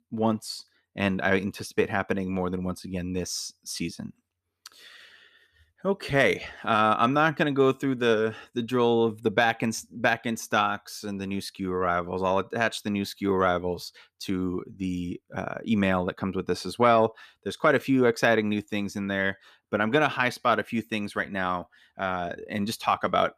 once. And I anticipate happening more than once again this season. Okay, uh, I'm not gonna go through the, the drill of the back end, back end stocks and the new SKU arrivals. I'll attach the new SKU arrivals to the uh, email that comes with this as well. There's quite a few exciting new things in there, but I'm gonna high spot a few things right now uh, and just talk about